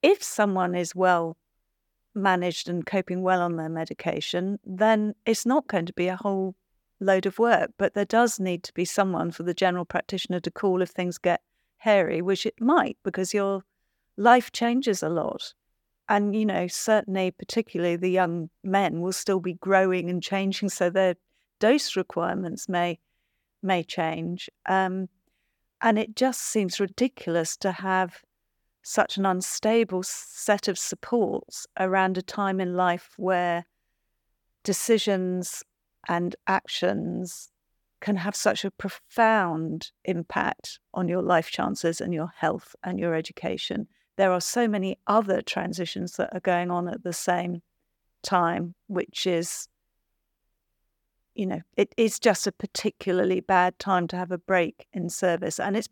If someone is well, managed and coping well on their medication then it's not going to be a whole load of work but there does need to be someone for the general practitioner to call if things get hairy which it might because your life changes a lot and you know certainly particularly the young men will still be growing and changing so their dose requirements may may change um, and it just seems ridiculous to have such an unstable set of supports around a time in life where decisions and actions can have such a profound impact on your life chances and your health and your education. There are so many other transitions that are going on at the same time, which is you know, it is just a particularly bad time to have a break in service. And it's